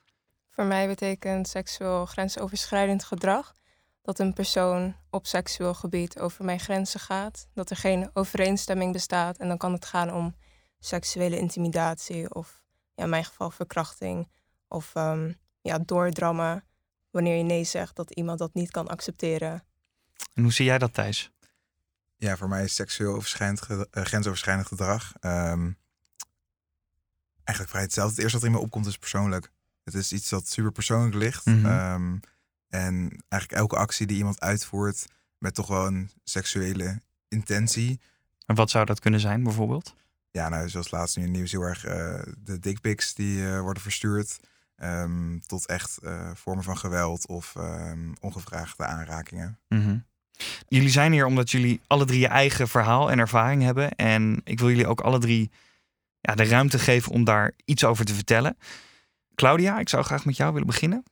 Voor mij betekent seksueel grensoverschrijdend gedrag. Dat een persoon op seksueel gebied over mijn grenzen gaat, dat er geen overeenstemming bestaat. En dan kan het gaan om seksuele intimidatie of ja, in mijn geval verkrachting of um, ja, doordrammen. wanneer je nee zegt dat iemand dat niet kan accepteren. En hoe zie jij dat thuis? Ja, voor mij is seksueel grensoverschijnend gedrag. Um, eigenlijk vrij hetzelfde. Het eerste dat in me opkomt, is persoonlijk. Het is iets dat super persoonlijk ligt. Mm-hmm. Um, en eigenlijk elke actie die iemand uitvoert met toch wel een seksuele intentie. En wat zou dat kunnen zijn bijvoorbeeld? Ja, nou zoals laatst in je nieuws heel erg uh, de dickpics die uh, worden verstuurd. Um, tot echt uh, vormen van geweld of um, ongevraagde aanrakingen. Mm-hmm. Jullie zijn hier omdat jullie alle drie je eigen verhaal en ervaring hebben. En ik wil jullie ook alle drie ja, de ruimte geven om daar iets over te vertellen. Claudia, ik zou graag met jou willen beginnen.